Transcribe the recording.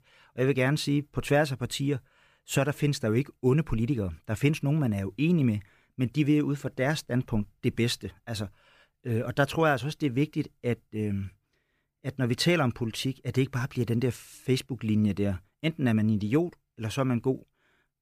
Og jeg vil gerne sige, på tværs af partier så der findes der jo ikke onde politikere. Der findes nogen, man er uenig med, men de vil ud fra deres standpunkt det bedste. Altså, øh, og der tror jeg altså også, det er vigtigt, at, øh, at, når vi taler om politik, at det ikke bare bliver den der Facebook-linje der. Enten er man idiot, eller så er man god.